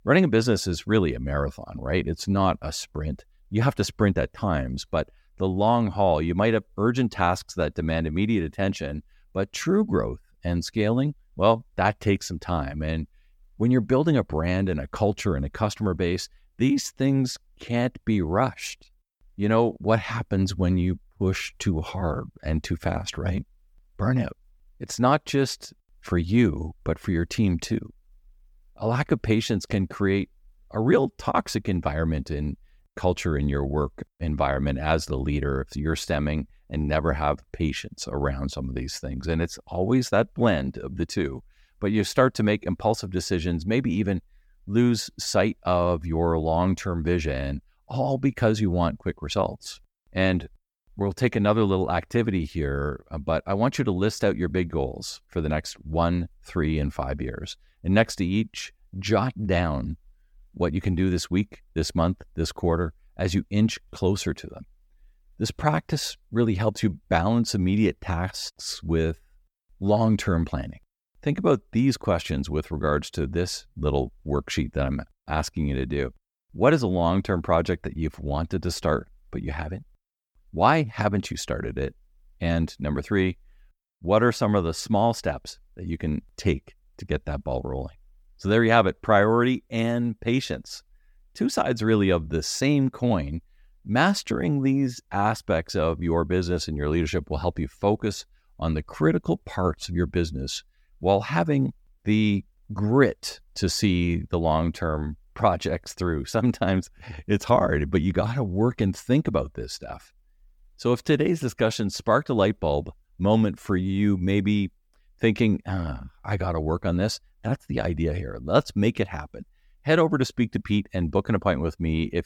Running a business is really a marathon, right? It's not a sprint. You have to sprint at times, but the long haul, you might have urgent tasks that demand immediate attention, but true growth and scaling, well, that takes some time. And when you're building a brand and a culture and a customer base, these things can't be rushed. You know what happens when you push too hard and too fast, right? Burnout. It's not just for you, but for your team too. A lack of patience can create a real toxic environment and culture in your work environment as the leader if you're stemming and never have patience around some of these things. And it's always that blend of the two. But you start to make impulsive decisions, maybe even lose sight of your long term vision. All because you want quick results. And we'll take another little activity here, but I want you to list out your big goals for the next one, three, and five years. And next to each, jot down what you can do this week, this month, this quarter as you inch closer to them. This practice really helps you balance immediate tasks with long term planning. Think about these questions with regards to this little worksheet that I'm asking you to do. What is a long term project that you've wanted to start, but you haven't? Why haven't you started it? And number three, what are some of the small steps that you can take to get that ball rolling? So there you have it priority and patience. Two sides really of the same coin. Mastering these aspects of your business and your leadership will help you focus on the critical parts of your business while having the grit to see the long term. Projects through. Sometimes it's hard, but you got to work and think about this stuff. So, if today's discussion sparked a light bulb moment for you, maybe thinking, "Uh, I got to work on this, that's the idea here. Let's make it happen. Head over to speak to Pete and book an appointment with me